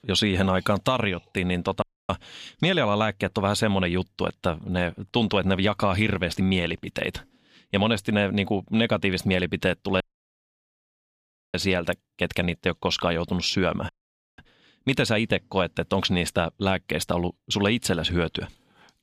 jo siihen aikaan tarjottiin, niin tota, mielialalääkkeet on vähän semmoinen juttu, että ne tuntuu, että ne jakaa hirveästi mielipiteitä. Ja monesti ne niin negatiiviset mielipiteet tulee sieltä, ketkä niitä ei ole koskaan joutunut syömään. Miten sä itse koet, että onko niistä lääkkeistä ollut sulle itsellesi hyötyä?